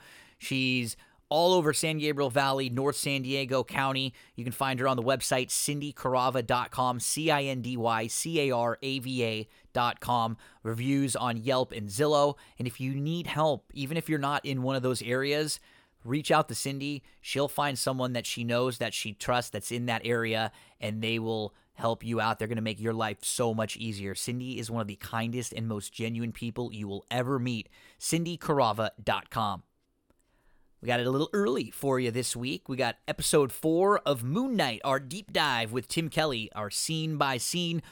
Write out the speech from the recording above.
She's all over San Gabriel Valley, North San Diego County. You can find her on the website, cindycarava.com, c i n d y c a r a v a.com. Reviews on Yelp and Zillow. And if you need help, even if you're not in one of those areas, reach out to Cindy. She'll find someone that she knows that she trusts that's in that area, and they will help you out. They're going to make your life so much easier. Cindy is one of the kindest and most genuine people you will ever meet. cindycarava.com. We got it a little early for you this week. We got episode 4 of Moon Knight our deep dive with Tim Kelly our scene by scene